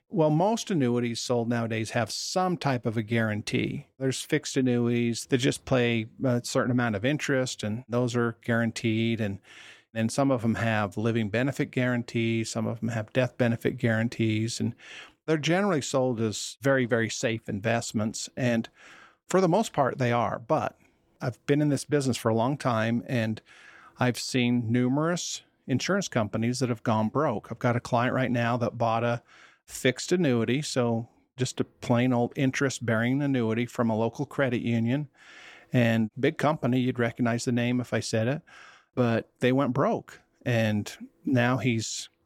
well, most annuities sold nowadays have some type of a guarantee. There's fixed annuities that just play a certain amount of interest and those are guaranteed. And and some of them have living benefit guarantees, some of them have death benefit guarantees. and they're generally sold as very, very safe investments. And for the most part, they are. But I've been in this business for a long time and I've seen numerous insurance companies that have gone broke. I've got a client right now that bought a fixed annuity. So just a plain old interest bearing annuity from a local credit union and big company. You'd recognize the name if I said it, but they went broke. And now he's